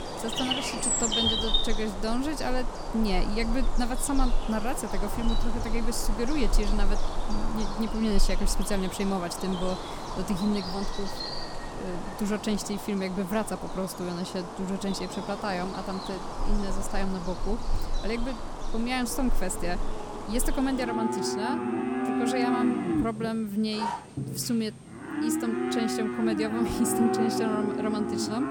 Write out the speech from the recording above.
zastanawiasz się, czy to będzie do czegoś dążyć, ale nie. I jakby nawet sama narracja tego filmu trochę tak jakby sugeruje ci, że nawet nie, nie powinieneś się jakoś specjalnie przejmować tym, bo do tych innych wątków dużo częściej film jakby wraca po prostu i one się dużo częściej przeplatają, a tamte inne zostają na boku. Ale jakby pomijając tą kwestię, jest to komedia romantyczna, tylko że ja mam problem w niej, w sumie i z tą częścią komediową, i z tą częścią romantyczną,